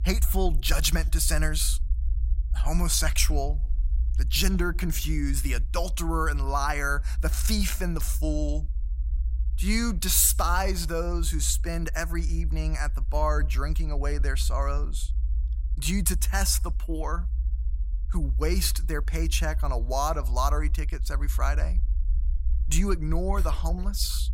hateful judgment to sinners, homosexual? The gender confused, the adulterer and liar, the thief and the fool? Do you despise those who spend every evening at the bar drinking away their sorrows? Do you detest the poor who waste their paycheck on a wad of lottery tickets every Friday? Do you ignore the homeless,